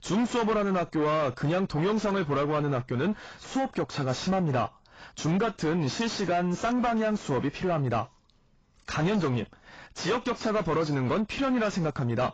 줌 수업을 하는 학교와 그냥 동영상을 보라고 하는 학교는 수업 격차가 심합니다. 줌 같은 실시간 쌍방향 수업이 필요합니다. 강현정님, 지역 격차가 벌어지는 건 필연이라 생각합니다.